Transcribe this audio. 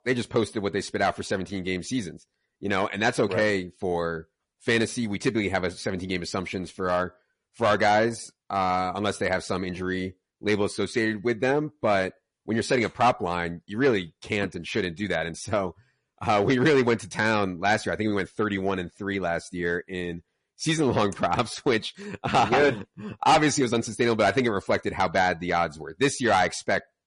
they just posted what they spit out for 17 game seasons you know and that's okay right. for fantasy we typically have a 17 game assumptions for our for our guys uh, unless they have some injury label associated with them but when you're setting a prop line you really can't and shouldn't do that and so uh, we really went to town last year i think we went 31 and 3 last year in Season long props, which um, obviously was unsustainable, but I think it reflected how bad the odds were this year. I expect